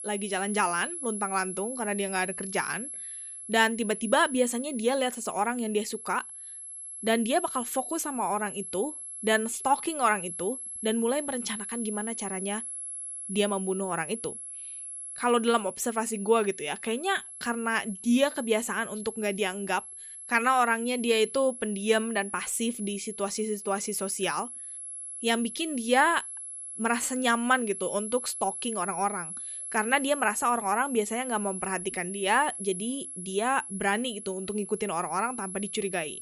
lagi jalan-jalan, luntang lantung karena dia nggak ada kerjaan, dan tiba-tiba biasanya dia lihat seseorang yang dia suka, dan dia bakal fokus sama orang itu, dan stalking orang itu, dan mulai merencanakan gimana caranya dia membunuh orang itu. Kalau dalam observasi gue gitu ya, kayaknya karena dia kebiasaan untuk nggak dianggap, karena orangnya dia itu pendiam dan pasif di situasi-situasi sosial, yang bikin dia merasa nyaman gitu untuk stalking orang-orang karena dia merasa orang-orang biasanya nggak memperhatikan dia jadi dia berani gitu untuk ngikutin orang-orang tanpa dicurigai